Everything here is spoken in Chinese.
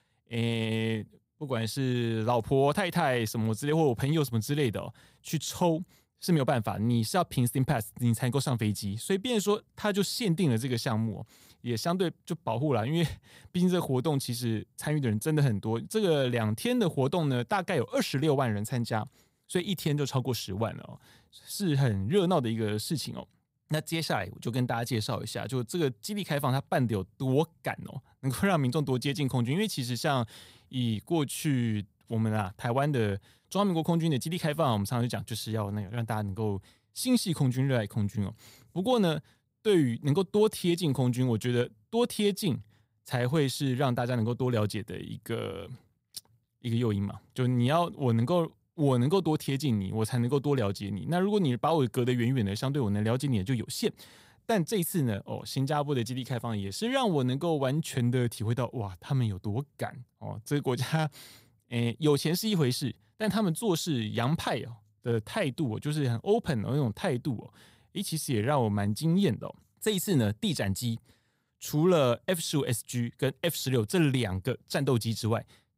，诶、欸，不管是老婆太太什么之类，或我朋友什么之类的、哦、去抽。是没有办法，你是要凭身 pass 你才能够上飞机，所以变说他就限定了这个项目，也相对就保护了，因为毕竟这个活动其实参与的人真的很多，这个两天的活动呢，大概有二十六万人参加，所以一天就超过十万了、喔，是很热闹的一个事情哦、喔。那接下来我就跟大家介绍一下，就这个基地开放它办的有多赶哦、喔，能够让民众多接近空军，因为其实像以过去。我们啊，台湾的中华民国空军的基地开放，我们常就常讲就是要那个让大家能够心系空军、热爱空军哦、喔。不过呢，对于能够多贴近空军，我觉得多贴近才会是让大家能够多了解的一个一个诱因嘛。就你要我能够，我能够多贴近你，我才能够多了解你。那如果你把我隔得远远的，相对我能了解你的就有限。但这一次呢，哦，新加坡的基地开放也是让我能够完全的体会到，哇，他们有多敢哦，这个国家。诶、欸，有钱是一回事，但他们做事洋派哦、喔、的态度、喔，就是很 open 的、喔、那种态度哦、喔。诶、欸，其实也让我蛮惊艳的、喔。这一次呢，地展机除了 F 十五 SG 跟 F 十六这两个战斗机之外